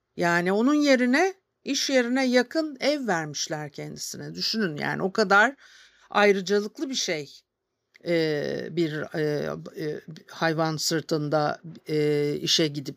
Yani onun yerine İş yerine yakın ev vermişler kendisine. Düşünün yani o kadar ayrıcalıklı bir şey ee, bir e, e, hayvan sırtında e, işe gidip